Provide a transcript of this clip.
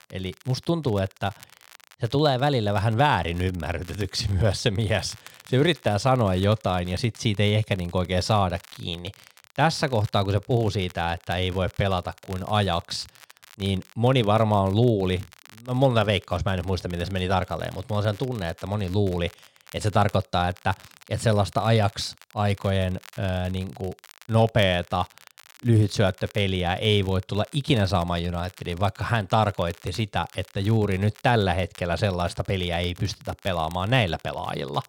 Eli musta tuntuu, että se tulee välillä vähän väärin ymmärrytetyksi myös se mies. Se yrittää sanoa jotain ja sitten siitä ei ehkä niin oikein saada kiinni. Tässä kohtaa, kun se puhuu siitä, että ei voi pelata kuin ajaksi, niin moni varmaan luuli, no, mulla on tämä veikkaus, mä en nyt muista, miten se meni tarkalleen, mutta mulla on sen tunne, että moni luuli, että se tarkoittaa, että, että sellaista ajaksi aikojen ö, niin nopeata, lyhyt syöttöpeliä ei voi tulla ikinä saamaan Unitedin, vaikka hän tarkoitti sitä, että juuri nyt tällä hetkellä sellaista peliä ei pystytä pelaamaan näillä pelaajilla.